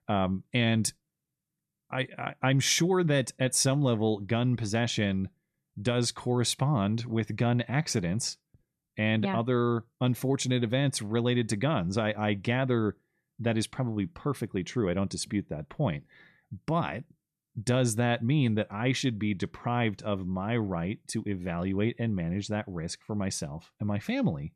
um, and I, I i'm sure that at some level gun possession does correspond with gun accidents and yeah. other unfortunate events related to guns I, I gather that is probably perfectly true i don't dispute that point but does that mean that i should be deprived of my right to evaluate and manage that risk for myself and my family